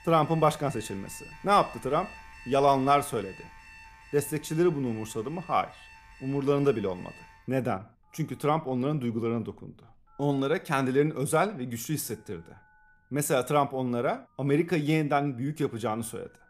Trump'ın başkan seçilmesi. Ne yaptı Trump? Yalanlar söyledi. Destekçileri bunu umursadı mı? Hayır. Umurlarında bile olmadı. Neden? Çünkü Trump onların duygularına dokundu. Onlara kendilerini özel ve güçlü hissettirdi. Mesela Trump onlara Amerika yeniden büyük yapacağını söyledi.